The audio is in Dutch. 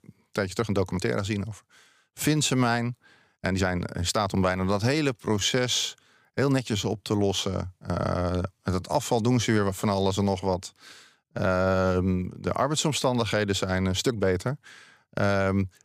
een tijdje terug een documentaire gezien over Finse Mijn. En die zijn in staat om bijna dat hele proces heel netjes op te lossen. Uh, met het afval doen ze weer van alles en nog wat. Uh, de arbeidsomstandigheden zijn een stuk beter. Um,